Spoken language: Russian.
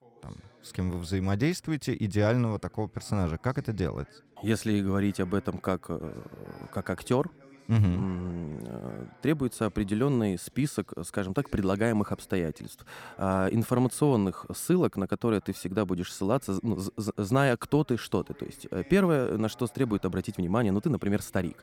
там, с кем вы взаимодействуете, идеального такого персонажа. Как это делается? Если говорить об этом как, как актер, Угу. Требуется определенный список, скажем так, предлагаемых обстоятельств информационных ссылок, на которые ты всегда будешь ссылаться, з- з- зная, кто ты, что ты. То есть, первое, на что требует обратить внимание, ну ты, например, старик,